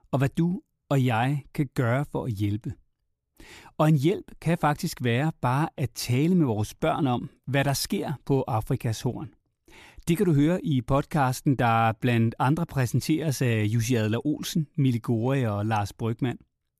og hvad du og jeg kan gøre for at hjælpe. Og en hjælp kan faktisk være bare at tale med vores børn om, hvad der sker på Afrikas horn. Det kan du høre i podcasten, der blandt andre præsenteres af Jussi Adler Olsen, Mille og Lars Brygmand.